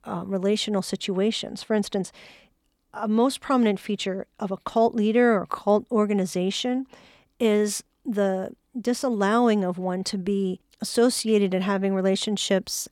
uh, relational situations for instance a most prominent feature of a cult leader or cult organization is the disallowing of one to be associated and having relationships